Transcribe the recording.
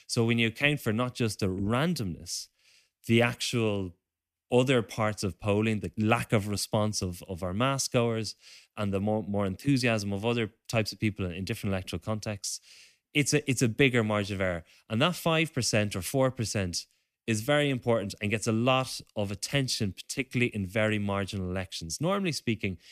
So when you account for not just the randomness, the actual. Other parts of polling, the lack of response of, of our mass goers and the more, more enthusiasm of other types of people in, in different electoral contexts, it's a it's a bigger margin of error. And that 5% or 4% is very important and gets a lot of attention, particularly in very marginal elections. Normally speaking,